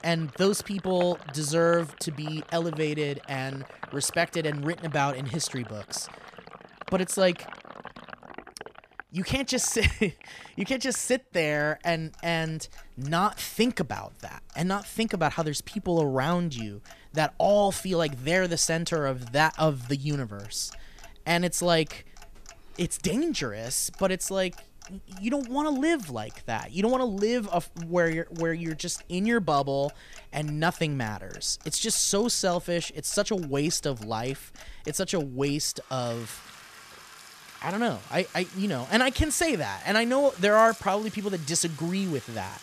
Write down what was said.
and those people deserve to be elevated and respected and written about in history books but it's like you can't just sit, you can't just sit there and and not think about that and not think about how there's people around you that all feel like they're the center of that of the universe and it's like it's dangerous but it's like you don't want to live like that you don't want to live a, where you're, where you're just in your bubble and nothing matters it's just so selfish it's such a waste of life it's such a waste of i don't know i i you know and i can say that and i know there are probably people that disagree with that